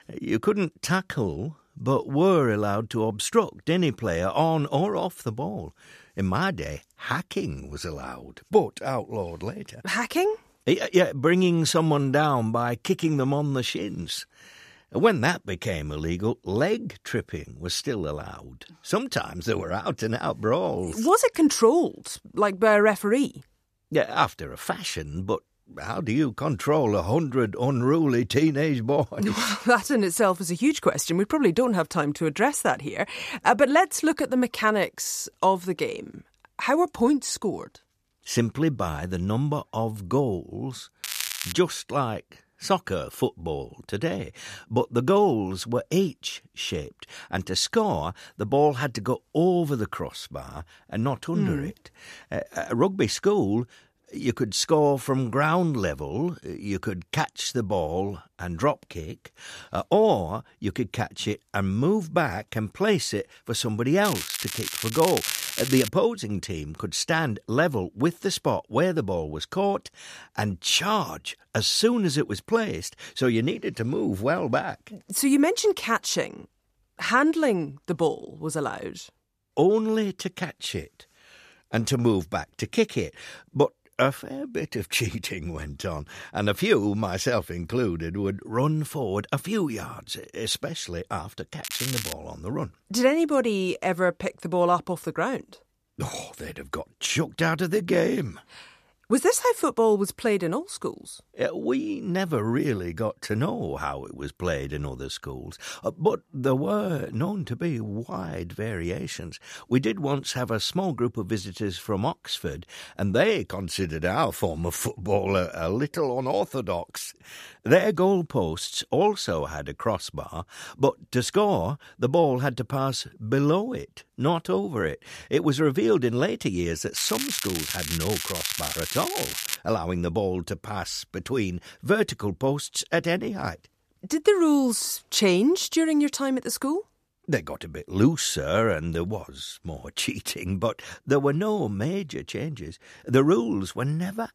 You couldn't tackle, but were allowed to obstruct any player on or off the ball. In my day, hacking was allowed, but outlawed later. Hacking? Yeah, yeah bringing someone down by kicking them on the shins. When that became illegal, leg tripping was still allowed. Sometimes there were out and out brawls. Was it controlled, like by a referee? Yeah, after a fashion, but how do you control a hundred unruly teenage boys? Well, that in itself is a huge question. We probably don't have time to address that here. Uh, but let's look at the mechanics of the game. How are points scored? Simply by the number of goals, just like soccer football today but the goals were h shaped and to score the ball had to go over the crossbar and not under mm. it uh, at a rugby school you could score from ground level you could catch the ball and drop kick or you could catch it and move back and place it for somebody else to kick for goal the opposing team could stand level with the spot where the ball was caught and charge as soon as it was placed so you needed to move well back so you mentioned catching handling the ball was allowed only to catch it and to move back to kick it but a fair bit of cheating went on, and a few myself included would run forward a few yards, especially after catching the ball on the run. Did anybody ever pick the ball up off the ground? Oh they'd have got chucked out of the game. Was this how football was played in all schools? We never really got to know how it was played in other schools, but there were known to be wide variations. We did once have a small group of visitors from Oxford, and they considered our form of football a, a little unorthodox. Their goalposts also had a crossbar, but to score, the ball had to pass below it. Not over it. It was revealed in later years that some schools had no crossbar at all, allowing the ball to pass between vertical posts at any height. Did the rules change during your time at the school? They got a bit looser and there was more cheating, but there were no major changes. The rules were never